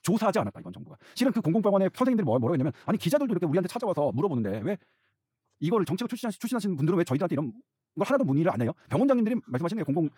조사하지 않았다 이번 정부가. 실은 그 공공병원의 선생님들이 뭐라고 했냐면, 아니 기자들도 이렇게 우리한테 찾아와서 물어보는데 왜 이거를 정책을 추진하신 분들은 왜 저희들한테 이런 이걸 하나도 문의를 안 해요. 병원장님들이 말씀하시는 거요 공공,